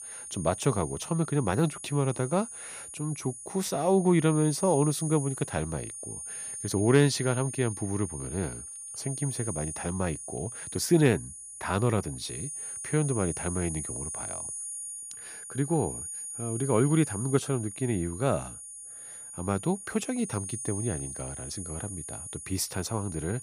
좀 맞춰가고 처음에 그냥 마냥 좋기만 하다가 좀 좋고 싸우고 이러면서 어느 순간 보니까 닮아 있고. 그래서 오랜 시간 함께한 부부를 보면은 생김새가 많이 닮아 있고 또 쓰는 단어라든지 표현도 많이 닮아 있는 경우로 봐요. 그리고 우리가 얼굴이 닮은 것처럼 느끼는 이유가 아마도 표정이 닮기 때문이 아닌가라는 생각을 합니다 또 비슷한 상황들을